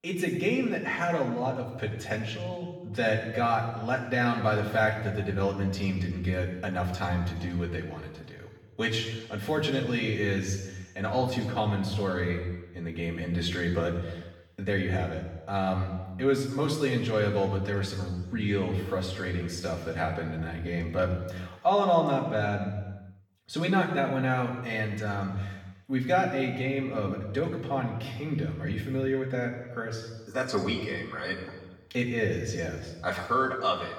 it's a game that had a lot of potential that got let down by the fact that the development team didn't get enough time to do what they wanted to do, which unfortunately is an all too common story in the game industry. But there you have it. Um, it was mostly enjoyable, but there were some real frustrating stuff that happened in that game. But all in all, not bad. So we knocked that one out and. Um, we've got a game of dokapon kingdom are you familiar with that chris that's a wii game right it is yes i've heard of it